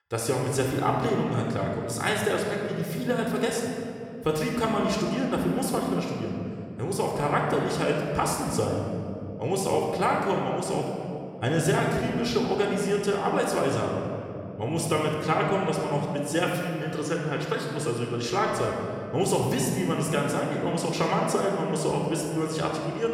dass sie auch mit sehr viel Ablehnung halt klarkommen. Das ist eines der Aspekte, die viele halt vergessen. Vertrieb kann man nicht studieren, dafür muss man nicht mehr studieren. Da muss auch charakterlich halt passend sein. Man muss auch klarkommen, man muss auch eine sehr akribische, organisierte Arbeitsweise haben. Man muss damit klarkommen, dass man auch mit sehr vielen Interessenten halt sprechen muss, also über die Schlagzeile. Man muss auch wissen, wie man das Ganze angeht. Man muss auch charmant sein. Man muss auch wissen, wie man sich